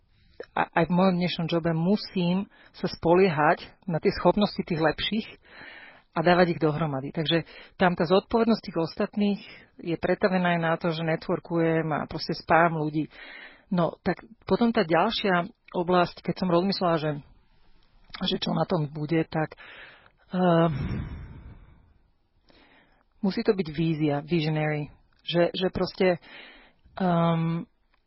aj v môjom dnešnom jobe musím sa spoliehať na tie schopnosti tých lepších, a dávať ich dohromady. Takže tam tá zodpovednosť tých ostatných je pretavená aj na to, že networkujem a proste spájam ľudí. No tak potom tá ďalšia oblasť, keď som rozmyslela, že, že čo na tom bude, tak uh, musí to byť vízia, visionary. Že, že proste um,